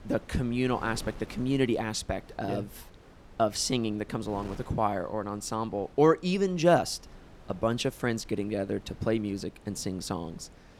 the communal aspect, the community aspect of yeah. of singing that comes along with a choir or an ensemble or even just a bunch of friends getting together to play music and sing songs.